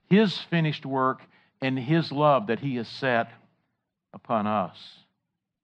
his finished work and his love that he has set upon us.